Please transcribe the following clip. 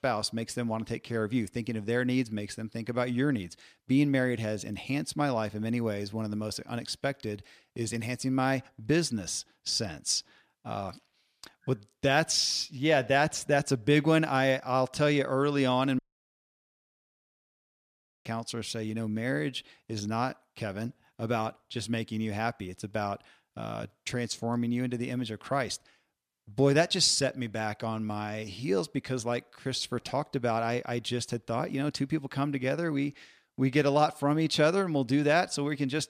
makes them want to take care of you. Thinking of their needs makes them think about your needs. Being married has enhanced my life in many ways. One of the most unexpected is enhancing my business sense. But uh, well, that's yeah, that's that's a big one. I I'll tell you early on in counselor say, you know, marriage is not Kevin about just making you happy. It's about uh, transforming you into the image of Christ boy that just set me back on my heels because like christopher talked about I, I just had thought you know two people come together we we get a lot from each other and we'll do that so we can